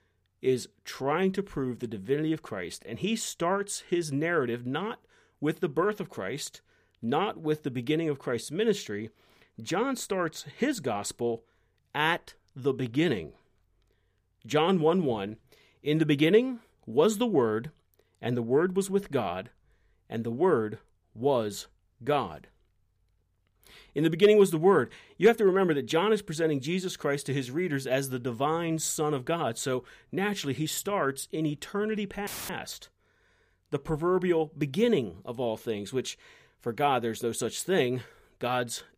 Is trying to prove the divinity of Christ. And he starts his narrative not with the birth of Christ, not with the beginning of Christ's ministry. John starts his gospel at the beginning. John 1:1. In the beginning was the Word, and the Word was with God, and the Word was God in the beginning was the word you have to remember that john is presenting jesus christ to his readers as the divine son of god so naturally he starts in eternity past the proverbial beginning of all things which for god there's no such thing god's